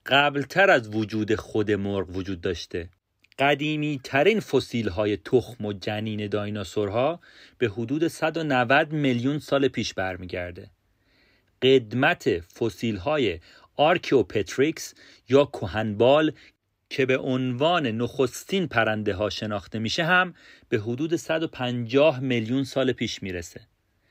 قبلتر از وجود خود مرغ وجود داشته قدیمی ترین های تخم و جنین دایناسورها به حدود 190 میلیون سال پیش برمیگرده قدمت فسیل های آرکیوپتریکس یا کوهنبال که به عنوان نخستین پرنده ها شناخته میشه هم به حدود 150 میلیون سال پیش میرسه